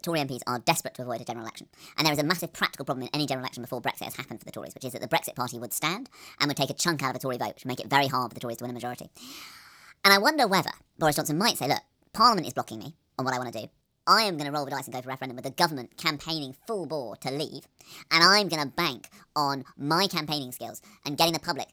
Tory MPs are desperate to avoid a general election, and there is a massive practical problem in any general election before Brexit has happened for the Tories, which is that the Brexit Party would stand and would take a chunk out of a Tory vote, which would make it very hard for the Tories to win a majority and i wonder whether boris johnson might say look parliament is blocking me on what i want to do i am going to roll the dice and go for a referendum with the government campaigning full bore to leave and i'm going to bank on my campaigning skills and getting the public